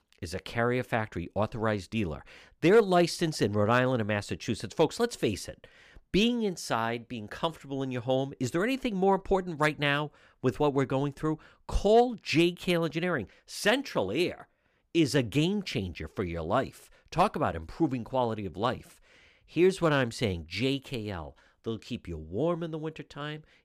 Is a carrier factory authorized dealer. They're licensed in Rhode Island and Massachusetts. Folks, let's face it being inside, being comfortable in your home, is there anything more important right now with what we're going through? Call JKL Engineering. Central Air is a game changer for your life. Talk about improving quality of life. Here's what I'm saying JKL, they'll keep you warm in the wintertime